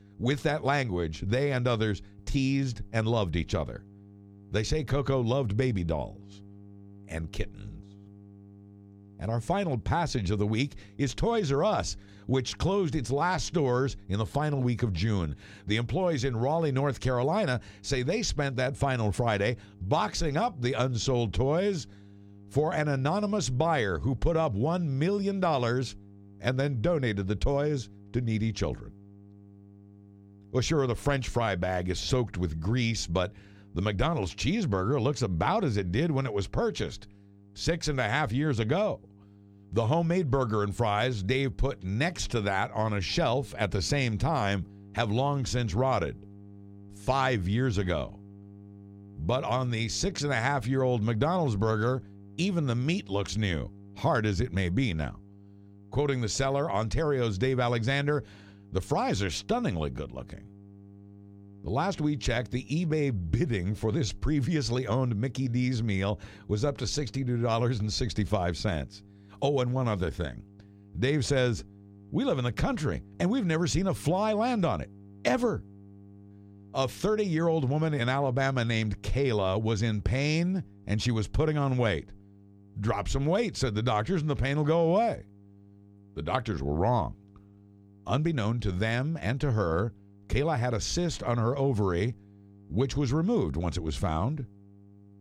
With that language, they and others teased and loved each other. They say Coco loved baby dolls and kittens. And our final passage of the week is Toys or Us, which closed its last stores in the final week of June. The employees in Raleigh, North Carolina say they spent that final Friday boxing up the unsold toys. For an anonymous buyer who put up $1 million and then donated the toys to needy children. Well, sure, the French fry bag is soaked with grease, but the McDonald's cheeseburger looks about as it did when it was purchased six and a half years ago. The homemade burger and fries Dave put next to that on a shelf at the same time have long since rotted five years ago. But on the six and a half year old McDonald's burger, even the meat looks new, hard as it may be now. Quoting the seller, Ontario's Dave Alexander, the fries are stunningly good looking. The last we checked, the eBay bidding for this previously owned Mickey D's meal was up to $62.65. Oh, and one other thing Dave says, We live in the country, and we've never seen a fly land on it, ever. A 30 year old woman in Alabama named Kayla was in pain, and she was putting on weight. Drop some weight, said the doctors, and the pain will go away. The doctors were wrong. Unbeknown to them and to her, Kayla had a cyst on her ovary, which was removed once it was found.